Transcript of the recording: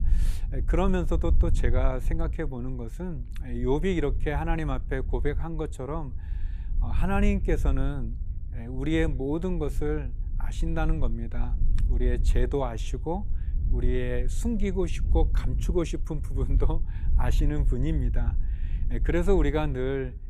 그러면서도 또 제가 생각해 보는 것은 욥이 이렇게 하나님 앞에 고백한 것처럼 하나님께서는 우리의 모든 것을 아신다는 겁니다. 우리의 죄도 아시고, 우리의 숨기고 싶고, 감추고 싶은 부분도 아시는 분입니다. 그래서 우리가 늘